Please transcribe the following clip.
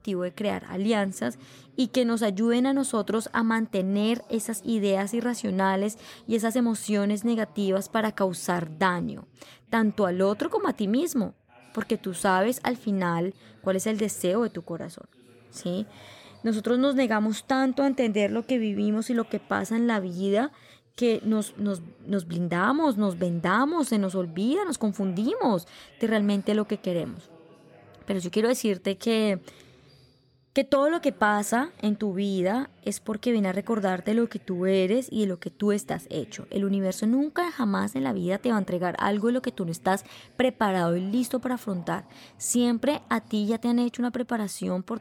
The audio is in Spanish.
de crear alianzas y que nos ayuden a nosotros a mantener esas ideas irracionales y esas emociones negativas para causar daño, tanto al otro como a ti mismo, porque tú sabes al final cuál es el deseo de tu corazón. ¿Sí? Nosotros nos negamos tanto a entender lo que vivimos y lo que pasa en la vida que nos, nos, nos blindamos, nos vendamos, se nos olvida, nos confundimos de realmente lo que queremos. Pero yo quiero decirte que... Que todo lo que pasa en tu vida es porque viene a recordarte lo que tú eres y lo que tú estás hecho. El universo nunca jamás en la vida te va a entregar algo de lo que tú no estás preparado y listo para afrontar. Siempre a ti ya te han hecho una preparación por